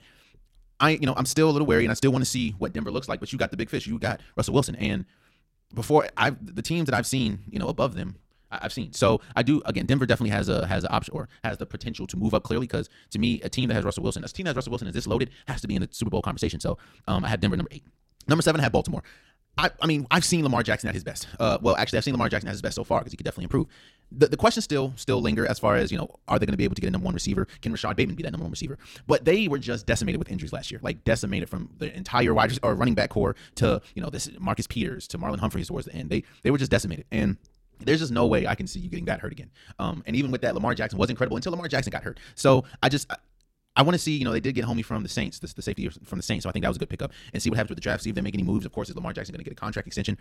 I you know I'm still a little wary, and I still want to see what Denver looks like. But you got the big fish. You got Russell Wilson. And before I've the teams that I've seen, you know, above them. I've seen, so I do again. Denver definitely has a has an option or has the potential to move up clearly because to me, a team that has Russell Wilson, a team that has Russell Wilson is this loaded, has to be in the Super Bowl conversation. So um, I have Denver number eight, number seven. I have Baltimore. I I mean I've seen Lamar Jackson at his best. Uh, well actually I've seen Lamar Jackson as his best so far because he could definitely improve. The the questions still still linger as far as you know are they going to be able to get a number one receiver? Can Rashad Bateman be that number one receiver? But they were just decimated with injuries last year, like decimated from the entire wide or running back core to you know this Marcus Peters to Marlon Humphreys towards the end. They they were just decimated and. There's just no way I can see you getting that hurt again, um, and even with that, Lamar Jackson was incredible until Lamar Jackson got hurt. So I just I, I want to see you know they did get homie from the Saints, the, the safety from the Saints. So I think that was a good pickup, and see what happens with the draft. See if they make any moves. Of course, is Lamar Jackson going to get a contract extension?